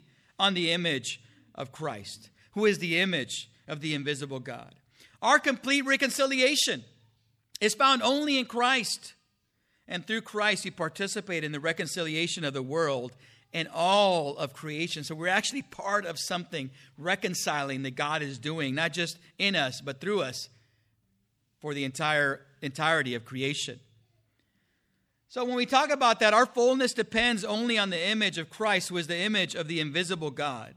on the image of Christ, who is the image of the invisible God. Our complete reconciliation is found only in Christ. And through Christ, you participate in the reconciliation of the world and all of creation so we're actually part of something reconciling that god is doing not just in us but through us for the entire entirety of creation so when we talk about that our fullness depends only on the image of christ who is the image of the invisible god